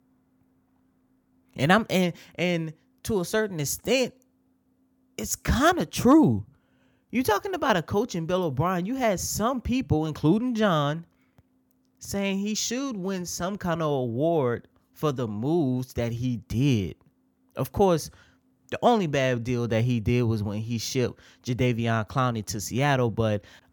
and i'm and and to a certain extent it's kind of true you're talking about a coach in Bill O'Brien. You had some people, including John, saying he should win some kind of award for the moves that he did. Of course, the only bad deal that he did was when he shipped Jadavion Clowney to Seattle. But